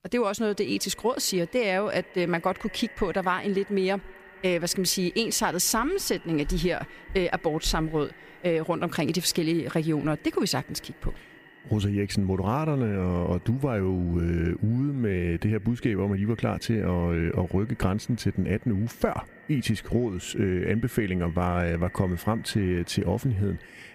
og det er jo også noget, det etiske råd siger, det er jo, at man godt kunne kigge på, at der var en lidt mere hvad skal man sige ensartet sammensætning af de her abortsamråd rundt omkring i de forskellige regioner, det kunne vi sagtens kigge på. rosa Eriksen, Moderaterne og du var jo ude med det her budskab om, at lige var klar til at rykke grænsen til den 18. uge før. Etisk råds øh, anbefalinger var, øh, var kommet frem til, til offentligheden.